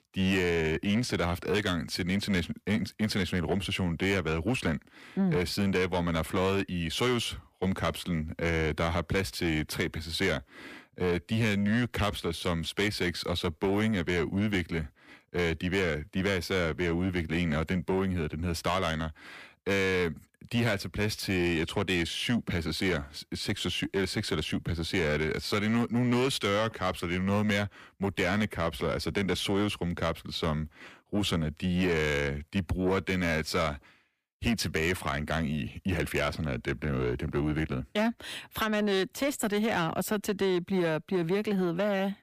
De øh, eneste, der har haft adgang til den internationale rumstation, det har været Rusland. Mm. Øh, siden da, hvor man har fløjet i Soyuz-rumkapselen, øh, der har plads til tre passagerer. Øh, de her nye kapsler, som SpaceX og så Boeing er ved at udvikle. De er i ved, ved at udvikle en, og den Boeing hedder, den hedder Starliner. De har altså plads til, jeg tror det er syv passagerer, seks eller, seks eller syv passagerer er det. Altså, så er det er nu noget større kapsler, det er noget mere moderne kapsler. Altså den der Soyuz rumkapsel som russerne de, de bruger, den er altså helt tilbage fra en gang i, i 70'erne, at den blev, den blev udviklet. Ja, fra man tester det her, og så til det bliver, bliver virkelighed. Hvad,